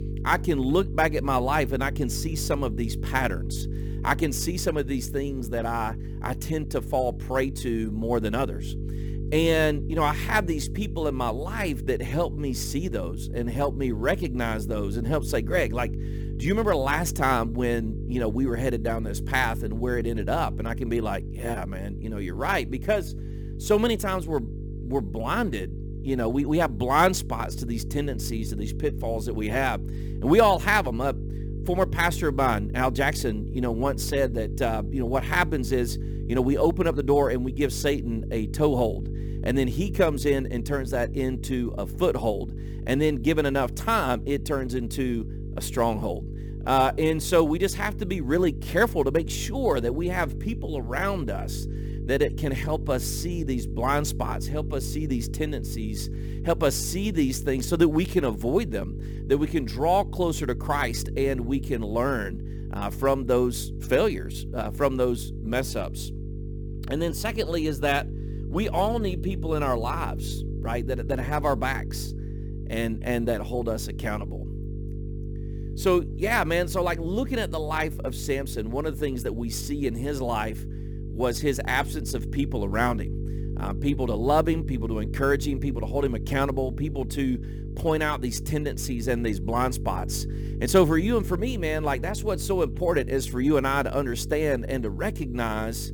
I can look back at my life and I can see some of these patterns. I can see some of these things that I I tend to fall prey to more than others. And you know, I have these people in my life that help me see those and help me recognize those and help say, "Greg, like, do you remember last time when you know we were headed down this path and where it ended up?" And I can be like, "Yeah, man, you know, you're right." Because so many times we're we're blinded. You know, we we have blind spots to these tendencies to these pitfalls that we have, and we all have them. Up former pastor of mine, Al Jackson, you know, once said that uh, you know what happens is. You know, we open up the door and we give Satan a toehold. And then he comes in and turns that into a foothold. And then given enough time, it turns into a stronghold. Uh, and so we just have to be really careful to make sure that we have people around us that it can help us see these blind spots, help us see these tendencies, help us see these things so that we can avoid them, that we can draw closer to Christ and we can learn uh, from those failures, uh, from those mess ups. And then, secondly, is that we all need people in our lives, right? That, that have our backs and, and that hold us accountable. So, yeah, man. So, like, looking at the life of Samson, one of the things that we see in his life was his absence of people around him uh, people to love him, people to encourage him, people to hold him accountable, people to point out these tendencies and these blind spots. And so, for you and for me, man, like, that's what's so important is for you and I to understand and to recognize